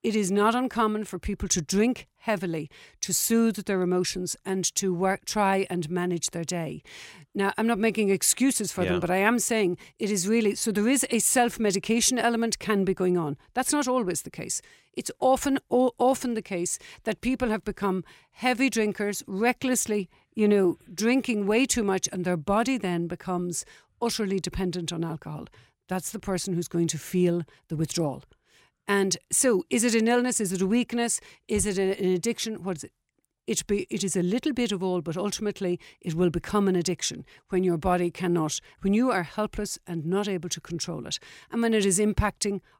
it is not uncommon for people to drink heavily to soothe their emotions and to work, try and manage their day. Now, I'm not making excuses for yeah. them, but I am saying it is really so. There is a self-medication element can be going on. That's not always the case. It's often o- often the case that people have become heavy drinkers recklessly. You know, drinking way too much, and their body then becomes utterly dependent on alcohol that's the person who's going to feel the withdrawal and so is it an illness is it a weakness is it a, an addiction what it? it be it is a little bit of all but ultimately it will become an addiction when your body cannot when you are helpless and not able to control it and when it is impacting